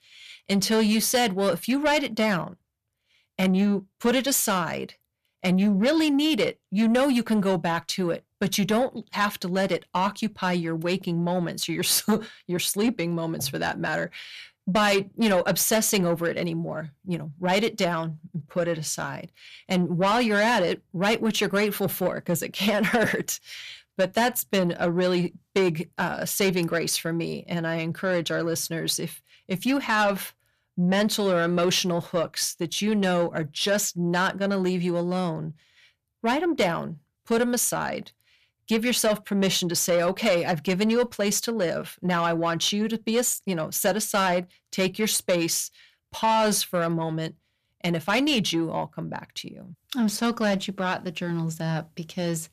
until you said well if you write it down and you put it aside and you really need it. You know you can go back to it, but you don't have to let it occupy your waking moments or your your sleeping moments, for that matter. By you know obsessing over it anymore. You know, write it down and put it aside. And while you're at it, write what you're grateful for, because it can't hurt. But that's been a really big uh, saving grace for me. And I encourage our listeners if if you have mental or emotional hooks that you know are just not going to leave you alone write them down put them aside give yourself permission to say okay i've given you a place to live now i want you to be a you know set aside take your space pause for a moment and if i need you i'll come back to you i'm so glad you brought the journals up because